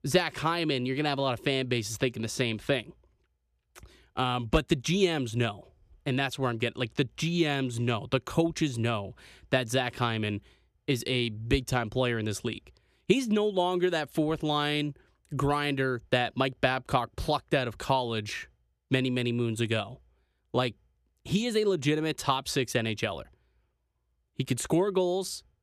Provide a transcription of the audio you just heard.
Zach Hyman, you are going to have a lot of fan bases thinking the same thing, um, but the GMs know, and that's where I am getting. Like the GMs know, the coaches know that Zach Hyman is a big time player in this league. He's no longer that fourth line. Grinder that Mike Babcock plucked out of college many, many moons ago. Like, he is a legitimate top six NHLer. He could score goals,